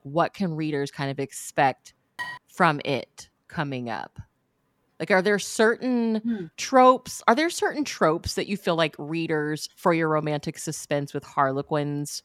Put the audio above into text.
what can readers kind of expect from it coming up? Like, are there certain mm-hmm. tropes? Are there certain tropes that you feel like readers for your romantic suspense with harlequins,